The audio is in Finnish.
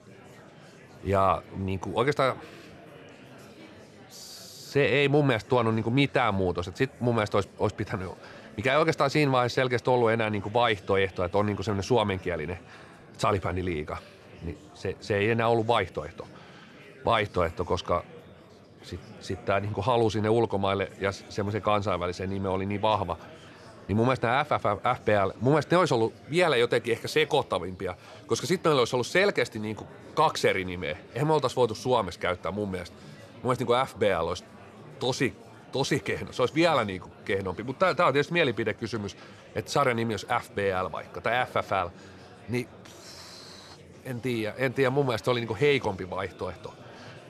ja niin kuin oikeastaan se ei mun mielestä tuonut niin kuin mitään muutosta. Sitten mun mielestä olisi, olisi, pitänyt, mikä ei oikeastaan siinä vaiheessa selkeästi ollut enää niin kuin vaihtoehto, että on niin kuin suomenkielinen salibändi liiga, niin se, se, ei enää ollut vaihtoehto, vaihtoehto koska sitten sit, sit tämä niinku halu sinne ulkomaille ja semmoisen kansainväliseen nime oli niin vahva, niin mun mielestä nämä FF, FPL, mun mielestä ne olisi ollut vielä jotenkin ehkä sekoittavimpia, koska sitten meillä olisi ollut selkeästi niin kuin kaksi eri nimeä, eihän me oltaisiin voitu Suomessa käyttää mun mielestä, mun mielestä niin kuin FBL olisi tosi, tosi kehno, se olisi vielä niin kuin kehnompi, mutta tämä on tietysti mielipidekysymys, että sarjan nimi olisi FBL vaikka tai FFL, niin pff, en tiedä, en tiedä, mun mielestä se oli niin kuin heikompi vaihtoehto.